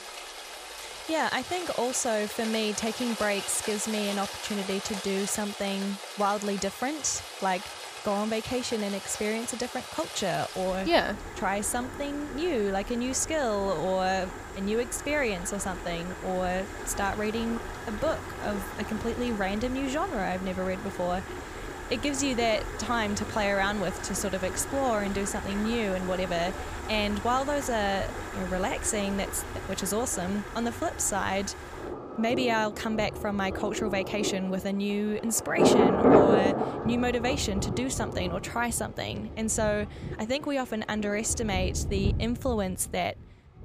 Yeah, I think also for me, taking breaks gives me an opportunity to do something wildly different, like go on vacation and experience a different culture, or yeah. try something new, like a new skill, or a new experience, or something, or start reading a book of a completely random new genre I've never read before. It gives you that time to play around with, to sort of explore and do something new and whatever. And while those are you know, relaxing, that's which is awesome. On the flip side, maybe I'll come back from my cultural vacation with a new inspiration or new motivation to do something or try something. And so I think we often underestimate the influence that